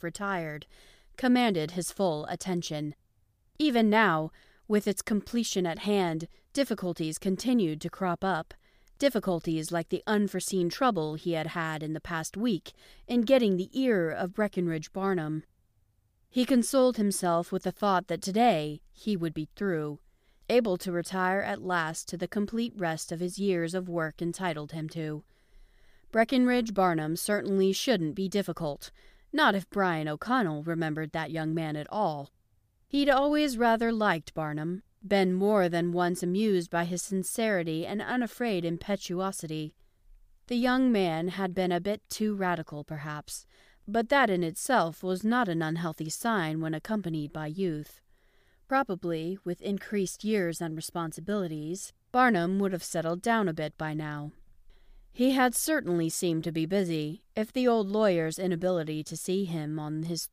retired, commanded his full attention. Even now, with its completion at hand, difficulties continued to crop up, difficulties like the unforeseen trouble he had had in the past week in getting the ear of Breckinridge Barnum. He consoled himself with the thought that today he would be through, able to retire at last to the complete rest of his years of work entitled him to. Breckinridge Barnum certainly shouldn't be difficult, not if Brian O'Connell remembered that young man at all. He'd always rather liked Barnum-been more than once amused by his sincerity and unafraid impetuosity. The young man had been a bit too radical, perhaps, but that in itself was not an unhealthy sign when accompanied by youth. Probably, with increased years and responsibilities, Barnum would have settled down a bit by now. He had certainly seemed to be busy, if the old lawyer's inability to see him on his